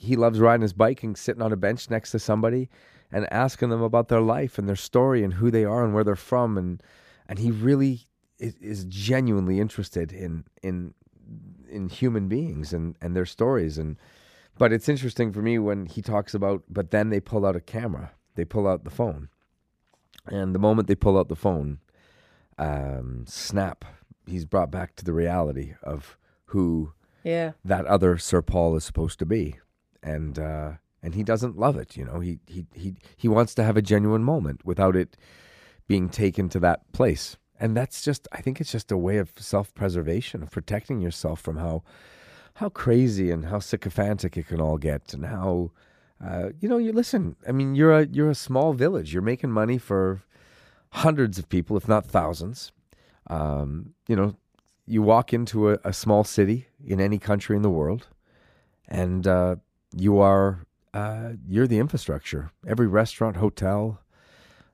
he loves riding his bike and sitting on a bench next to somebody and asking them about their life and their story and who they are and where they're from. And and he really is genuinely interested in in in human beings and, and their stories and but it's interesting for me when he talks about but then they pull out a camera, they pull out the phone, and the moment they pull out the phone, um, snap. He's brought back to the reality of who yeah. that other Sir Paul is supposed to be. And uh, and he doesn't love it, you know. He he he he wants to have a genuine moment without it being taken to that place and that's just i think it's just a way of self-preservation of protecting yourself from how, how crazy and how sycophantic it can all get and how uh, you know you listen i mean you're a you're a small village you're making money for hundreds of people if not thousands um, you know you walk into a, a small city in any country in the world and uh, you are uh, you're the infrastructure every restaurant hotel